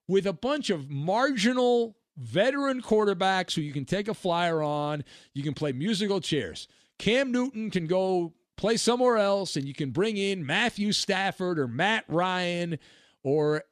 with a bunch of marginal veteran quarterbacks who you can take a flyer on. You can play musical chairs. Cam Newton can go play somewhere else, and you can bring in Matthew Stafford or Matt Ryan or